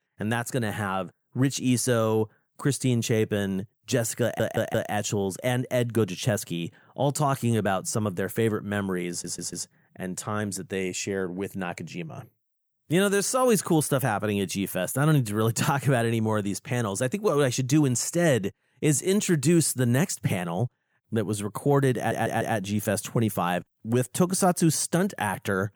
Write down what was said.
and that's going to have Rich Iso, Christine Chapin, Jessica Etchels, and Ed Gojicheski all talking about some of their favorite memories and times that they shared with Nakajima. You know, there's always cool stuff happening at GFest. I don't need to really talk about any more of these panels. I think what I should do instead... Is introduce the next panel that was recorded at GFest 25 with Tokusatsu stunt actor